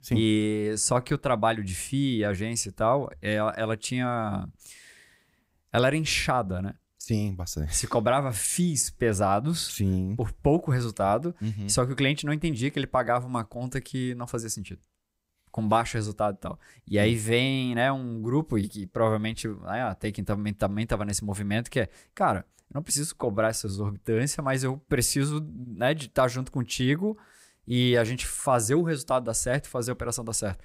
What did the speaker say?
sim. E só que o trabalho de fi, agência e tal, ela, ela tinha, ela era inchada, né? Sim, bastante. Se cobrava fi's pesados. Sim. Por pouco resultado. Uhum. Só que o cliente não entendia que ele pagava uma conta que não fazia sentido. Com baixo resultado e tal. E aí vem né, um grupo, e que, que provavelmente a Tekken também estava nesse movimento, que é: cara, eu não preciso cobrar essa exorbitância, mas eu preciso né, de estar junto contigo. E a gente fazer o resultado dar certo fazer a operação dar certo.